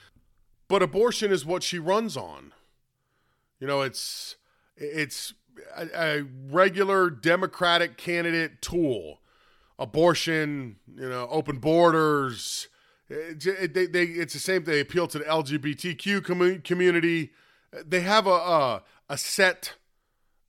But abortion is what she runs on. You know, it's it's a, a regular democratic candidate tool. Abortion, you know, open borders, it, it, they it's the same they appeal to the LGBTQ commu- community. They have a a, a set